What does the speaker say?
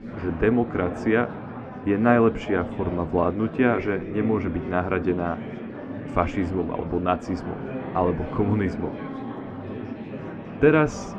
že demokracia je najlepšia forma vládnutia, že nemôže byť nahradená fašizmom alebo nacizmom alebo komunizmom. Teraz